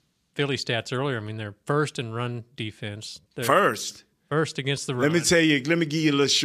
Philly stats earlier, I mean their first in run defense they're first first against the run let me tell you let me give you a little